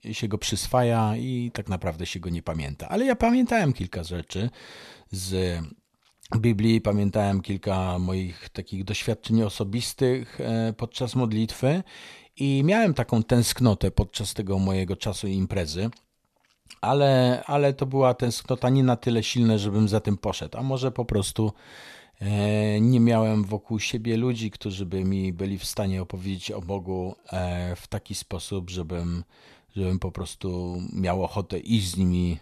się go przyswaja i tak naprawdę się go nie pamięta. Ale ja pamiętałem kilka rzeczy z Biblii, pamiętałem kilka moich takich doświadczeń osobistych podczas modlitwy i miałem taką tęsknotę podczas tego mojego czasu i imprezy, ale, ale to była tęsknota nie na tyle silna, żebym za tym poszedł, a może po prostu... Nie miałem wokół siebie ludzi, którzy by mi byli w stanie opowiedzieć o Bogu w taki sposób, żebym, żebym po prostu miał ochotę iść z nimi